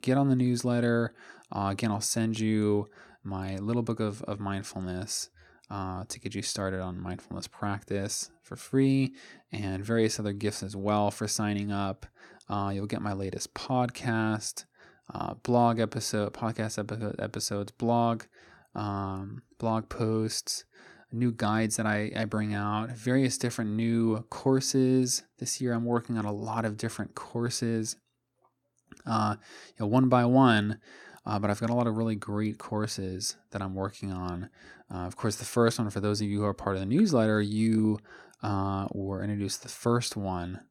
get on the newsletter. Uh, again, I'll send you my little book of, of mindfulness uh, to get you started on mindfulness practice for free and various other gifts as well for signing up. Uh, you'll get my latest podcast uh, blog episode podcast epi- episodes blog um, blog posts new guides that I, I bring out various different new courses this year i'm working on a lot of different courses uh, you know, one by one uh, but i've got a lot of really great courses that i'm working on uh, of course the first one for those of you who are part of the newsletter you uh, were introduced the first one